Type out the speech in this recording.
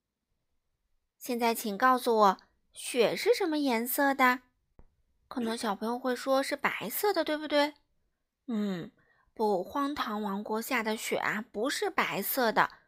。现在，请告诉我，雪是什么颜色的？可能小朋友会说是白色的，对不对？嗯，不，荒唐王国下的雪啊，不是白色的